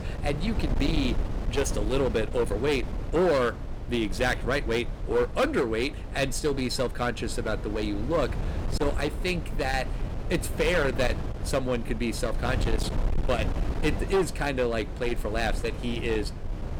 And you can be just a little bit overweight or the exact right weight or underweight and still be self conscious about the way you look. So, I think that. It's fair that someone could be self conscious, but it is kind of like played for laughs that he is